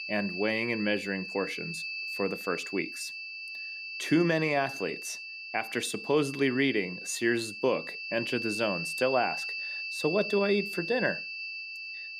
and weighing and measuring portions for the first weeks. Too many athletes, after supposedly reading Sears' book, Enter the Zone, still ask, So what do I eat for dinner?